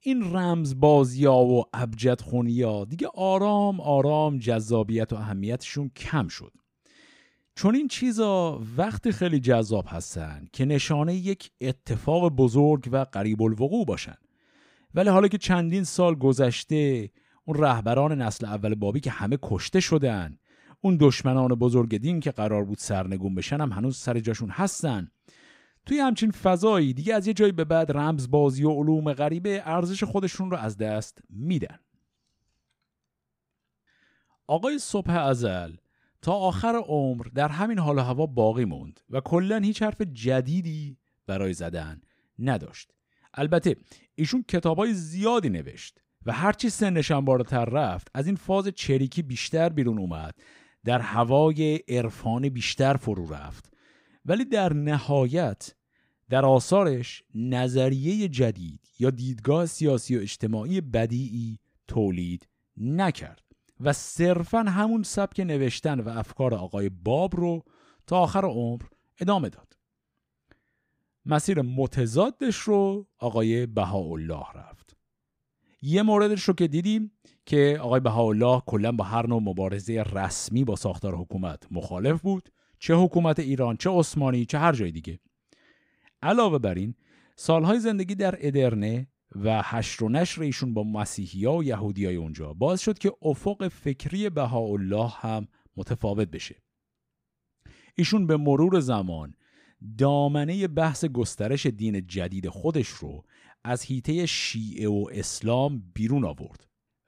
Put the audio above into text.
این رمز بازیا و ابجد خونیا دیگه آرام آرام جذابیت و اهمیتشون کم شد چون این چیزا وقت خیلی جذاب هستن که نشانه یک اتفاق بزرگ و قریب الوقوع باشن ولی حالا که چندین سال گذشته اون رهبران نسل اول بابی که همه کشته شدن اون دشمنان بزرگ دین که قرار بود سرنگون بشن هم هنوز سر جاشون هستن توی همچین فضایی دیگه از یه جایی به بعد رمز بازی و علوم غریبه ارزش خودشون رو از دست میدن آقای صبح ازل تا آخر عمر در همین حال هوا باقی موند و کلا هیچ حرف جدیدی برای زدن نداشت البته ایشون کتابای زیادی نوشت و هرچی سنش بالاتر رفت از این فاز چریکی بیشتر بیرون اومد در هوای عرفان بیشتر فرو رفت ولی در نهایت در آثارش نظریه جدید یا دیدگاه سیاسی و اجتماعی بدیعی تولید نکرد و صرفا همون سبک نوشتن و افکار آقای باب رو تا آخر عمر ادامه داد مسیر متضادش رو آقای بهاءالله رفت یه موردش رو که دیدیم که آقای بهاءالله کلا با هر نوع مبارزه رسمی با ساختار حکومت مخالف بود چه حکومت ایران چه عثمانی چه هر جای دیگه علاوه بر این سالهای زندگی در ادرنه و هش و نشر ایشون با مسیحی ها و یهودی اونجا باز شد که افق فکری بهاءالله هم متفاوت بشه ایشون به مرور زمان دامنه بحث گسترش دین جدید خودش رو از حیطه شیعه و اسلام بیرون آورد